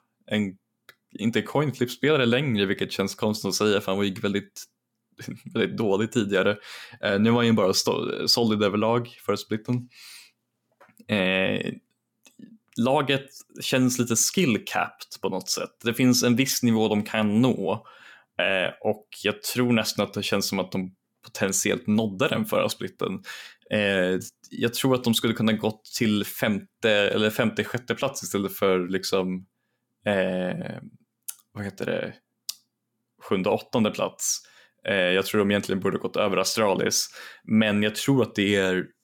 en, inte en spelare längre vilket känns konstigt att säga för han var ju väldigt, väldigt dålig tidigare. Eh, nu var han ju bara st- solid överlag för splitten. Eh, Laget känns lite skill på något sätt. Det finns en viss nivå de kan nå och jag tror nästan att det känns som att de potentiellt nådde den förra splitten. Jag tror att de skulle kunna gått till femte eller femte sjätte plats istället för liksom eh, vad heter det, sjunde åttonde plats. Jag tror att de egentligen borde gått över Astralis, men jag tror att det är